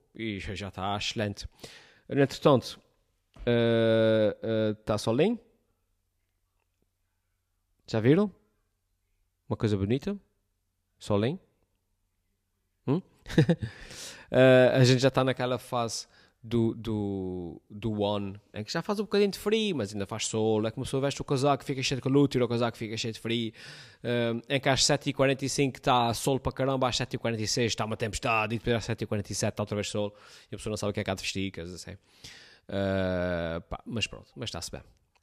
e já está excelente. Entretanto, está uh, uh, só além? Já viram? Uma coisa bonita? Hum? solen uh, a gente já está naquela fase do, do, do One, em que já faz um bocadinho de frio mas ainda faz sol é como se veste o casaco fica cheio de calútero, o casaco fica cheio de free, uh, em que às 7h45 está sol para caramba, às 7h46 está uma tempestade, e depois às 7h47 está outra vez solo, e a pessoa não sabe o que é que há de vestir, assim. uh, pá, Mas pronto, mas está-se bem.